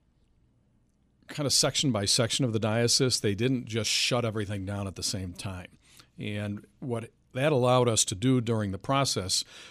kind of section by section of the diocese. They didn't just shut everything down at the same time. And what. That allowed us to do during the process